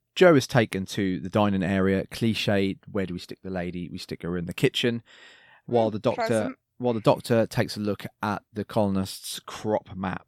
Joe is taken to the dining area. Cliche. Where do we stick the lady? We stick her in the kitchen. While the doctor, some... while the doctor takes a look at the colonists' crop